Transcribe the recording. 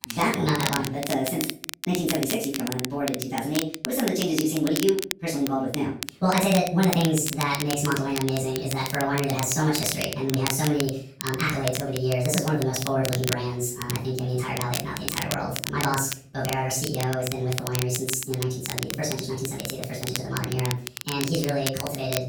that long. Not that long. Yeah, but uh, since. 1976. You've come on board in 2008. What are some of the changes you've seen? What are you personally involved with now? Well, I'd say that one of the things that makes Montalena amazing is that for a winery that has so much history and we have so many um, accolades over the years, this is one of the most forward-looking brands uh, I think in the entire valley, if not the entire world. My boss, Beau Barrett, our CEO, has been with the winery since you know 1970, the first vintage, 1972, the first vintage of the modern era. And he's really cultivated